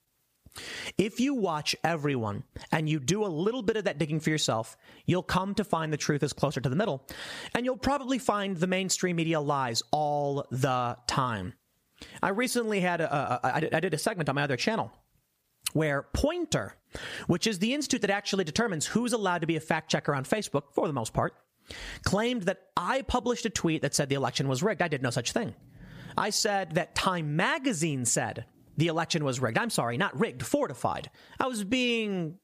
If you watch everyone and you do a little bit of that digging for yourself, You'll come to find the truth is closer to the middle, and you'll probably find the mainstream media lies all the time. I recently had a, a I did a segment on my other channel where Pointer, which is the institute that actually determines who's allowed to be a fact checker on Facebook, for the most part, claimed that I published a tweet that said the election was rigged. I did no such thing. I said that Time Magazine said the election was rigged. I'm sorry, not rigged, fortified. I was being